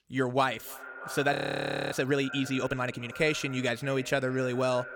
your wife so that's a really easy open line of communication you guys know each other really well